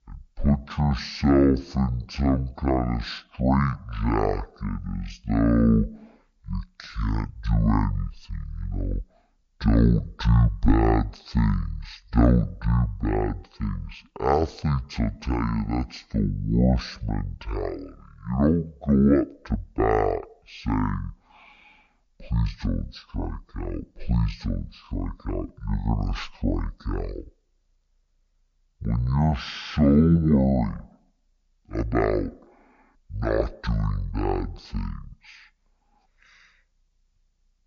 and put yourself in some kind of straitjacket as though you can't do anything you know don't do bad things don't do bad things athletes will tell you that's the worst mentality you don't go up to bat saying please don't strike out please don't strike out you're going to strike out when you're so worried about not doing bad things